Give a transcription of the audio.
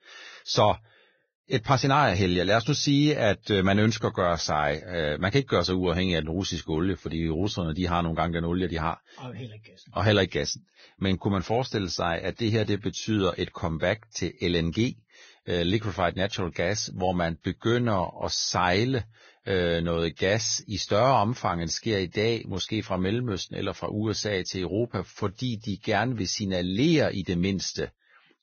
Så et par scenarier, Helge. Lad os nu sige, at øh, man ønsker at gøre sig... Øh, man kan ikke gøre sig uafhængig af den russiske olie, fordi russerne de har nogle gange den olie, de har. Og heller, ikke og heller ikke gassen. Men kunne man forestille sig, at det her det betyder et comeback til LNG, øh, Liquefied Natural Gas, hvor man begynder at sejle øh, noget gas. I større omfang end sker i dag, måske fra Mellemøsten eller fra USA til Europa, fordi de gerne vil signalere i det mindste,